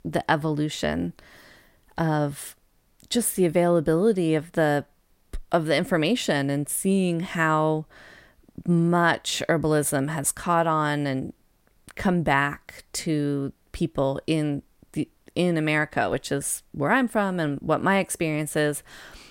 The evolution of just the availability of the of the information and seeing how much herbalism has caught on and come back to people in the, in America, which is where I'm from and what my experience is.